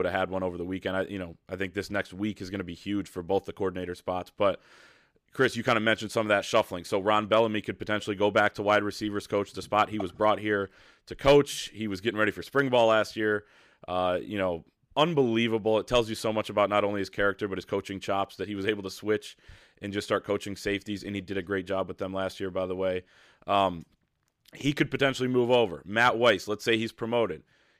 have had one over the weekend. I, you know, I think this next week is going to be huge for both the coordinator spots, but. Chris, you kind of mentioned some of that shuffling. So, Ron Bellamy could potentially go back to wide receivers coach, the spot he was brought here to coach. He was getting ready for spring ball last year. Uh, you know, unbelievable. It tells you so much about not only his character, but his coaching chops that he was able to switch and just start coaching safeties. And he did a great job with them last year, by the way. Um, he could potentially move over. Matt Weiss, let's say he's promoted.